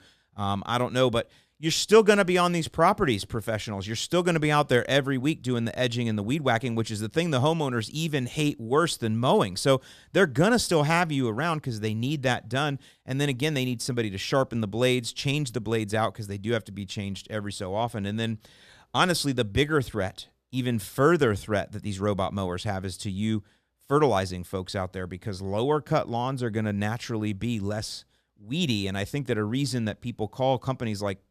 Um, I don't know. But you're still going to be on these properties, professionals. You're still going to be out there every week doing the edging and the weed whacking, which is the thing the homeowners even hate worse than mowing. So they're going to still have you around because they need that done. And then again, they need somebody to sharpen the blades, change the blades out because they do have to be changed every so often. And then, honestly, the bigger threat, even further threat that these robot mowers have is to you, fertilizing folks out there, because lower cut lawns are going to naturally be less. Weedy, and I think that a reason that people call companies like